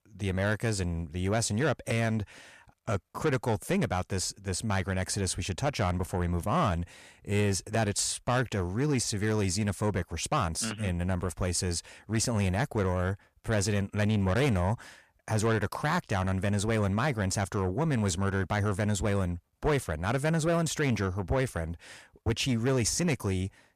the Americas and the U.S. and Europe, and a critical thing about this this migrant exodus we should touch on before we move on is that it sparked a really severely xenophobic response mm-hmm. in a number of places. Recently, in Ecuador, President Lenin Moreno has ordered a crackdown on Venezuelan migrants after a woman was murdered by her Venezuelan boyfriend, not a Venezuelan stranger, her boyfriend, which he really cynically,